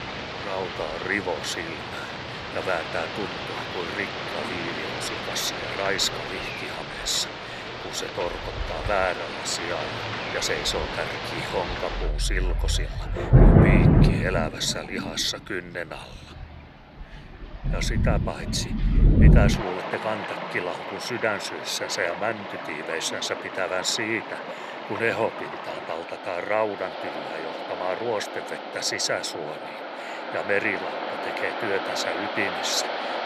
rautaa rivo silmään ja vääntää tuntoa kuin rikka viililusikassa ja raiska vihkihameessa, kun se torkottaa väärällä sijalla ja seisoo kärkii honkapuun silkosilla kuin piikki elävässä lihassa kynnen alla. Ja sitä paitsi, Mitäs luulette kantakilla, kun sydänsyissänsä ja mäntytiiveissänsä pitävän siitä, kun ehopintaan taltataan raudan tylyä johtamaan ruostevettä sisäsuoniin ja merilaukka tekee työtänsä ytimissä,